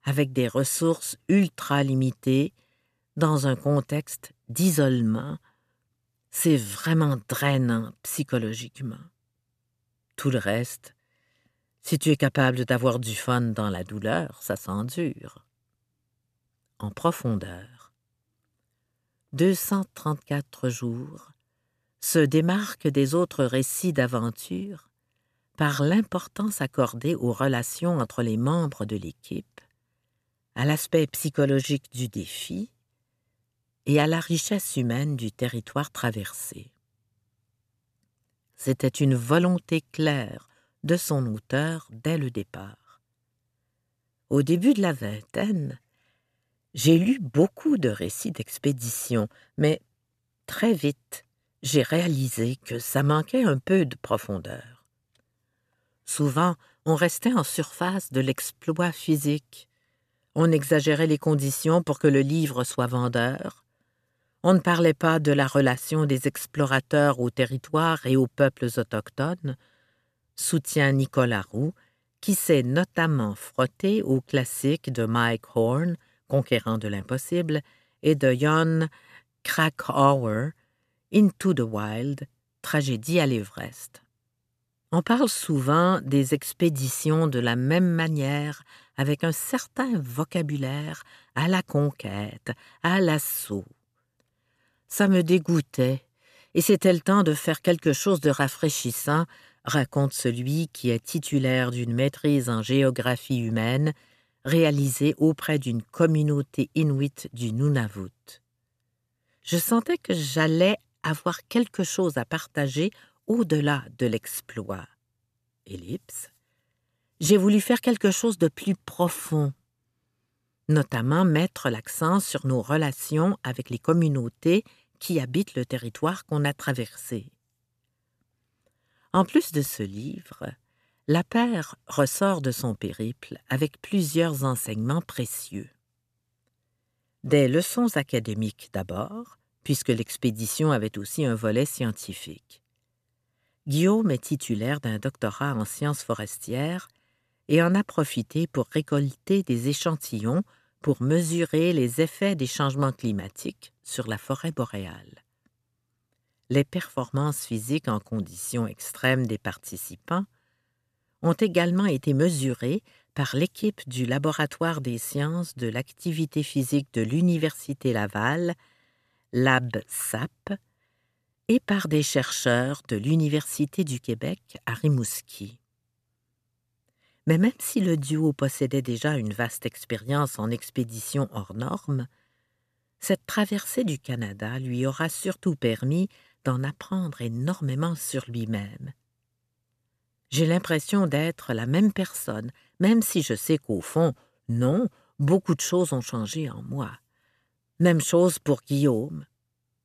avec des ressources ultra limitées dans un contexte d'isolement, c'est vraiment drainant psychologiquement. Tout le reste, si tu es capable d'avoir du fun dans la douleur, ça s'endure. En profondeur. Deux cent trente-quatre jours se démarquent des autres récits d'aventure par l'importance accordée aux relations entre les membres de l'équipe, à l'aspect psychologique du défi, et à la richesse humaine du territoire traversé. C'était une volonté claire de son auteur dès le départ. Au début de la vingtaine, j'ai lu beaucoup de récits d'expéditions, mais très vite, j'ai réalisé que ça manquait un peu de profondeur. Souvent, on restait en surface de l'exploit physique, on exagérait les conditions pour que le livre soit vendeur, on ne parlait pas de la relation des explorateurs au territoire et aux peuples autochtones, soutient Nicolas Roux, qui s'est notamment frotté au classique de Mike Horn, Conquérant de l'impossible, et de Yann Krakauer, Into the Wild, Tragédie à l'Everest. On parle souvent des expéditions de la même manière, avec un certain vocabulaire à la conquête, à l'assaut. Ça me dégoûtait et c'était le temps de faire quelque chose de rafraîchissant, raconte celui qui est titulaire d'une maîtrise en géographie humaine réalisée auprès d'une communauté inuite du Nunavut. Je sentais que j'allais avoir quelque chose à partager au-delà de l'exploit. Ellipse. J'ai voulu faire quelque chose de plus profond, notamment mettre l'accent sur nos relations avec les communautés qui habitent le territoire qu'on a traversé. En plus de ce livre, la paire ressort de son périple avec plusieurs enseignements précieux. Des leçons académiques d'abord, puisque l'expédition avait aussi un volet scientifique. Guillaume est titulaire d'un doctorat en sciences forestières, et en a profité pour récolter des échantillons pour mesurer les effets des changements climatiques sur la forêt boréale. Les performances physiques en conditions extrêmes des participants ont également été mesurées par l'équipe du Laboratoire des sciences de l'activité physique de l'Université Laval, Lab SAP, et par des chercheurs de l'Université du Québec à Rimouski. Mais même si le duo possédait déjà une vaste expérience en expédition hors normes, cette traversée du Canada lui aura surtout permis d'en apprendre énormément sur lui-même. J'ai l'impression d'être la même personne, même si je sais qu'au fond, non, beaucoup de choses ont changé en moi. Même chose pour Guillaume.